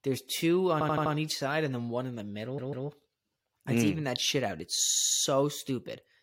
There's two on each side and then one in the middle. It's mm. even that shit out. It's so stupid.